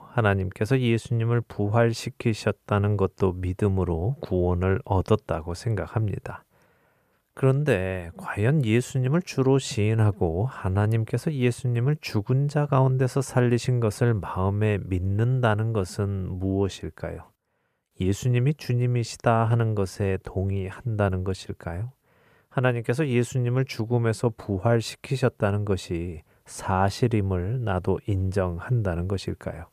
하나님께서 예수님을 부활시키셨다는 것도 믿음으로 구원을 얻었다고 생각합니다. 그런데 과연 예수님을 주로 시인하고 하나님께서 예수님을 죽은 자 가운데서 살리신 것을 마음에 믿는다는 것은 무엇일까요? 예수님이 주님이시다 하는 것에 동의한다는 것일까요? 하나님께서 예수님을 죽음에서 부활시키셨다는 것이 사실임을 나도 인정한다는 것일까요?